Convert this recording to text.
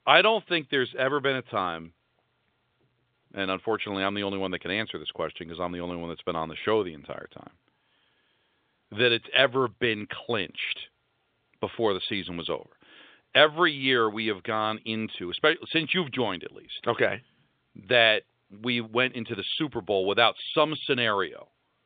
I, I don't think there's ever been a time, and unfortunately, I'm the only one that can answer this question because I'm the only one that's been on the show the entire time, that it's ever been clinched before the season was over every year we have gone into especially since you've joined at least okay that we went into the super bowl without some scenario